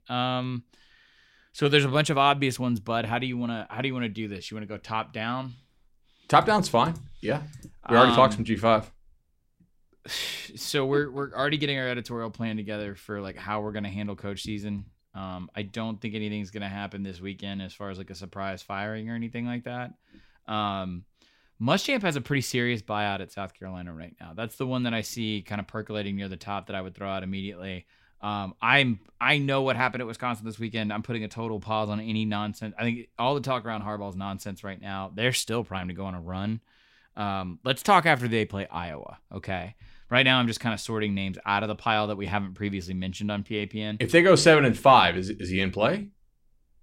Um, so there's a bunch of obvious ones, Bud. How do you wanna How do you wanna do this? You wanna go top down? Top down's fine. Yeah, we already um, talked some G five. So we're we're already getting our editorial plan together for like how we're gonna handle coach season. Um, I don't think anything's gonna happen this weekend as far as like a surprise firing or anything like that. Um. Muschamp has a pretty serious buyout at South Carolina right now. That's the one that I see kind of percolating near the top that I would throw out immediately. Um, I'm I know what happened at Wisconsin this weekend. I'm putting a total pause on any nonsense. I think all the talk around Harbaugh's nonsense right now. They're still primed to go on a run. Um, let's talk after they play Iowa, okay? Right now, I'm just kind of sorting names out of the pile that we haven't previously mentioned on PAPN. If they go seven and five, is is he in play?